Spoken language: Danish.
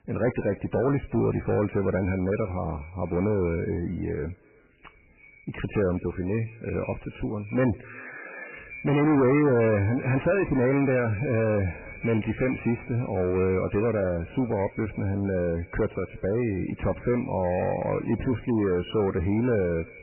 en rigtig rigtig dårlig spurt i forhold til hvordan han netop har har vundet øh, i øh, kriterium Dauphiné øh, op til turen. Men men anyway øh, han, han sad i finalen der øh, mellem de fem sidste og, øh, og det var da super opløftende. Han øh, kørte sig tilbage i, i top fem og, og lige pludselig øh, så det hele